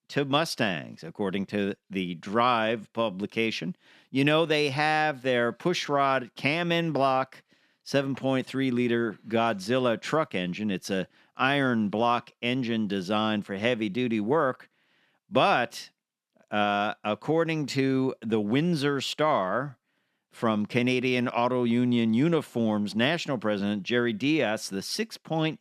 to mustangs according to the drive publication you know they have their pushrod cam in block 7.3 liter godzilla truck engine it's a iron block engine designed for heavy duty work but uh, according to the windsor star from Canadian Auto Union Uniforms National President Jerry Diaz, the